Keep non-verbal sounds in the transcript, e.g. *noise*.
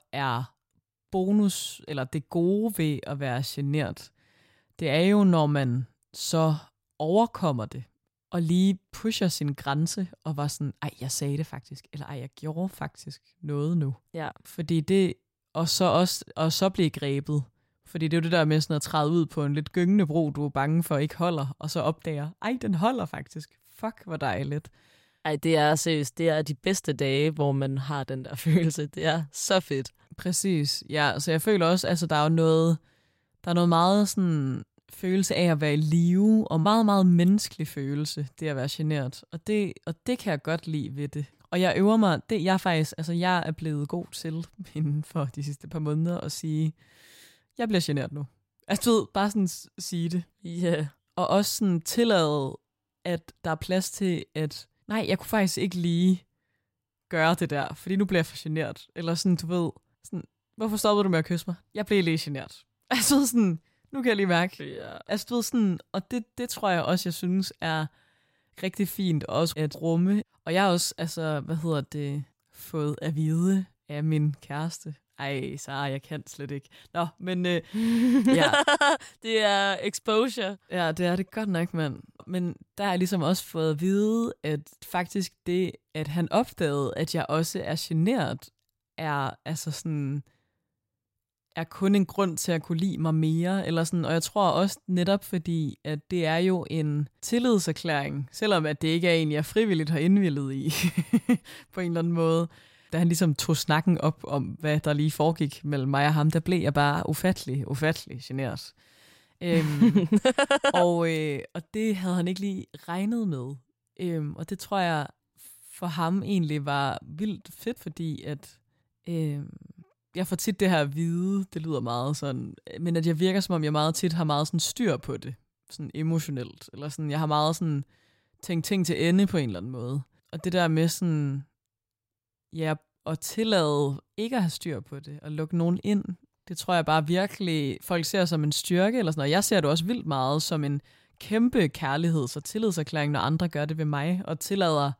er bonus, eller det gode ved at være genert, det er jo, når man så overkommer det, og lige pusher sin grænse, og var sådan, ej, jeg sagde det faktisk, eller ej, jeg gjorde faktisk noget nu. Ja. Fordi det og så også, og så blive grebet. Fordi det er jo det der med sådan at træde ud på en lidt gyngende bro, du er bange for, ikke holder, og så opdager, ej, den holder faktisk. Fuck, hvor dejligt. Ej, det er seriøst, det er de bedste dage, hvor man har den der følelse. Det er så fedt. Præcis, ja. Så jeg føler også, at altså, der er jo noget, der er noget meget sådan, følelse af at være i live, og meget, meget menneskelig følelse, det at være generet. Og det, og det kan jeg godt lide ved det. Og jeg øver mig, det jeg faktisk, altså jeg er blevet god til inden for de sidste par måneder at sige, jeg bliver generet nu. Altså du ved, bare sådan sige det. Ja. Yeah. Og også sådan tillade, at der er plads til, at nej, jeg kunne faktisk ikke lige gøre det der, fordi nu bliver jeg for generet. Eller sådan, du ved, sådan, hvorfor stoppede du med at kysse mig? Jeg bliver lige generet. Altså sådan, nu kan jeg lige mærke. Ja. Yeah. Altså, du ved, sådan, og det, det tror jeg også, jeg synes er rigtig fint også at rumme. Og jeg har også, altså, hvad hedder det, fået at vide af min kæreste. Ej, så jeg kan slet ikke. Nå, men øh, ja. *laughs* det er exposure. Ja, det er det godt nok, mand. Men der har jeg ligesom også fået at vide, at faktisk det, at han opdagede, at jeg også er generet, er altså sådan, er kun en grund til at kunne lide mig mere, eller sådan. Og jeg tror også netop fordi, at det er jo en tillidserklæring, selvom at det ikke er en, jeg frivilligt har indvillet i, *laughs* på en eller anden måde. Da han ligesom tog snakken op om, hvad der lige foregik mellem mig og ham, der blev jeg bare ufattelig, ufattelig generet. Øhm, *laughs* og, øh, og det havde han ikke lige regnet med. Øhm, og det tror jeg for ham egentlig var vildt fedt, fordi at. Øh, jeg får tit det her at vide, det lyder meget sådan, men at jeg virker som om, jeg meget tit har meget sådan styr på det, sådan emotionelt, eller sådan, jeg har meget sådan tænkt ting tænk til ende på en eller anden måde. Og det der med sådan, ja, at tillade ikke at have styr på det, og lukke nogen ind, det tror jeg bare virkelig, folk ser som en styrke, eller sådan, og jeg ser det også vildt meget som en kæmpe kærlighed, så tillidserklæring, når andre gør det ved mig, og tillader